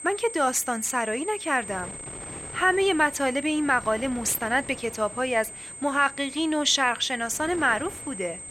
من که داستان سرایی نکردم. همه مطالب این مقاله مستند به کتابهایی از محققین و شرخشناسان معروف بوده.